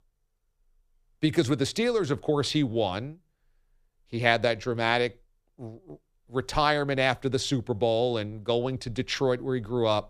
Because with the Steelers, of course, he won, he had that dramatic. R- Retirement after the Super Bowl and going to Detroit, where he grew up,